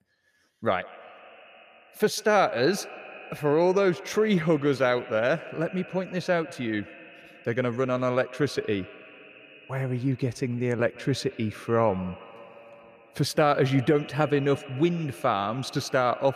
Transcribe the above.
right for starters for all those tree huggers out there let me point this out to you they're going to run on electricity where are you getting the electricity from? For starters, you don't have enough wind farms to start